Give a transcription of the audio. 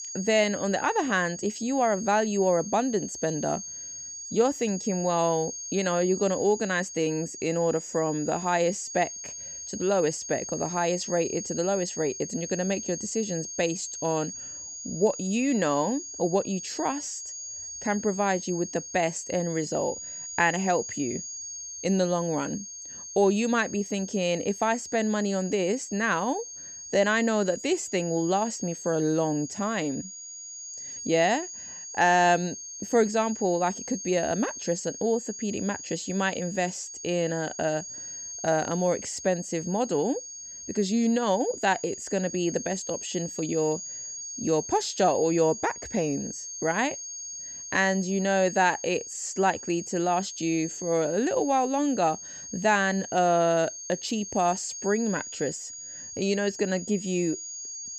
then on the other hand, if you are a value or abundance spender, you're thinking, well, you know, you're going to organize things in order from the highest spec to the lowest spec or the highest rated to the lowest rated. And you're going to make your decisions based on what you know or what you trust can provide you with the best end result and help you in the long run or you might be thinking if i spend money on this now then i know that this thing will last me for a long time yeah um for example like it could be a mattress an orthopedic mattress you might invest in a a a more expensive model because you know that it's going to be the best option for your your posture or your back pains right and you know that it's likely to last you for a little while longer than a, a cheaper spring mattress and you know it's going to give you